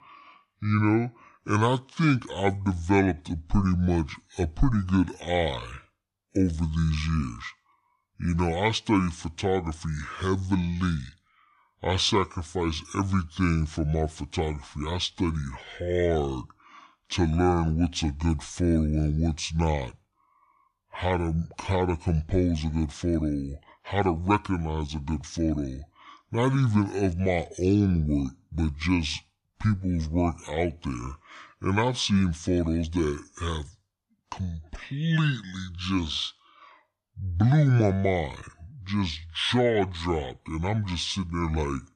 You know, and I think I've developed a pretty much a pretty good eye over these years. You know, I study photography heavily. I sacrificed everything for my photography. I studied hard to learn what's a good photo and what's not, how to how to compose a good photo, how to recognize a good photo. Not even of my own work, but just People's work out there. And I've seen photos that have completely just blew my mind, just jaw dropped. And I'm just sitting there like,